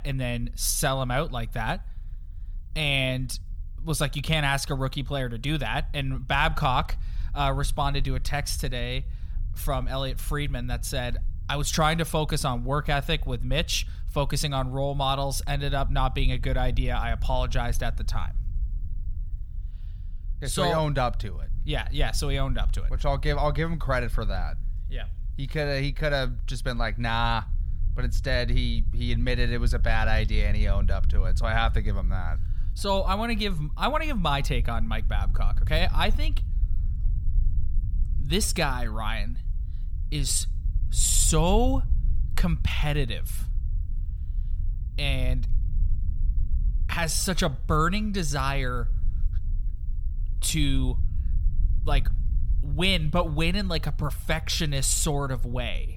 and then sell him out like that and was like you can't ask a rookie player to do that and babcock uh, responded to a text today from elliot friedman that said i was trying to focus on work ethic with mitch focusing on role models ended up not being a good idea i apologized at the time yeah, so, so he owned up to it. Yeah, yeah, so he owned up to it. Which I'll give I'll give him credit for that. Yeah. He could have he could have just been like, "Nah." But instead, he he admitted it was a bad idea and he owned up to it. So I have to give him that. So, I want to give I want to give my take on Mike Babcock, okay? I think this guy, Ryan, is so competitive and has such a burning desire to, like, win, but win in like a perfectionist sort of way.